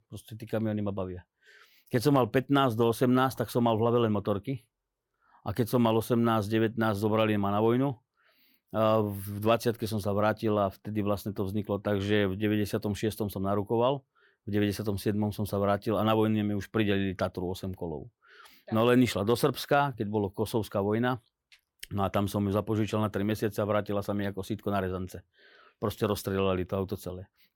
ma bavia. Keď som mal 15 do 18, tak som mal v hlave len motorky. A keď som mal 18, 19, zobrali ma na vojnu. A v 20. som sa vrátil a vtedy vlastne to vzniklo tak, že v 96. som narukoval, v 97. som sa vrátil a na vojne mi už pridelili Tatru 8 kolov. No len išla do Srbska, keď bolo Kosovská vojna, no a tam som ju zapožičal na 3 mesiace a vrátila sa mi ako sítko na rezance. Proste rozstrelali to auto celé.